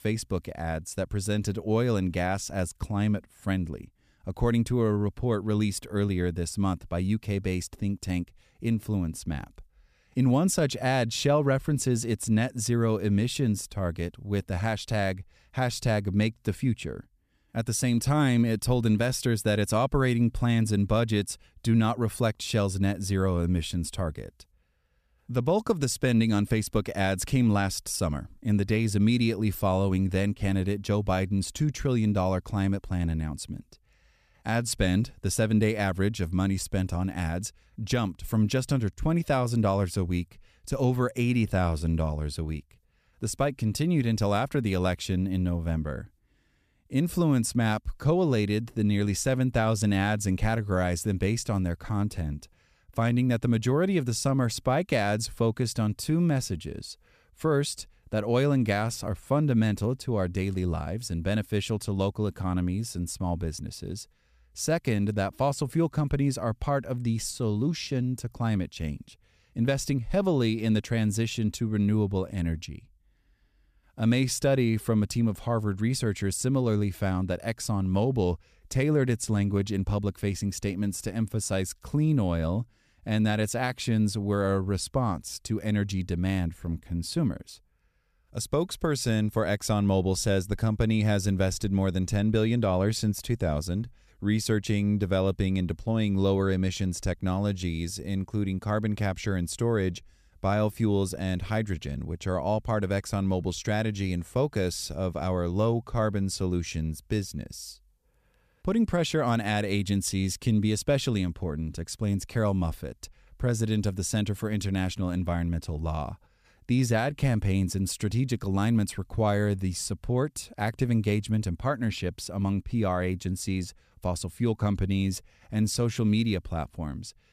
ads that presented oil and gas as climate friendly according to a report released earlier this month by uk-based think tank influence map in one such ad shell references its net zero emissions target with the hashtag hashtag make the future at the same time, it told investors that its operating plans and budgets do not reflect Shell's net zero emissions target. The bulk of the spending on Facebook ads came last summer, in the days immediately following then candidate Joe Biden's $2 trillion climate plan announcement. Ad spend, the seven day average of money spent on ads, jumped from just under $20,000 a week to over $80,000 a week. The spike continued until after the election in November. Influence Map collated the nearly 7,000 ads and categorized them based on their content, finding that the majority of the summer spike ads focused on two messages. First, that oil and gas are fundamental to our daily lives and beneficial to local economies and small businesses. Second, that fossil fuel companies are part of the solution to climate change, investing heavily in the transition to renewable energy. A May study from a team of Harvard researchers similarly found that ExxonMobil tailored its language in public facing statements to emphasize clean oil and that its actions were a response to energy demand from consumers. A spokesperson for ExxonMobil says the company has invested more than $10 billion since 2000, researching, developing, and deploying lower emissions technologies, including carbon capture and storage. Biofuels and hydrogen, which are all part of ExxonMobil's strategy and focus of our low carbon solutions business. Putting pressure on ad agencies can be especially important, explains Carol Muffett, president of the Center for International Environmental Law. These ad campaigns and strategic alignments require the support, active engagement, and partnerships among PR agencies, fossil fuel companies, and social media platforms.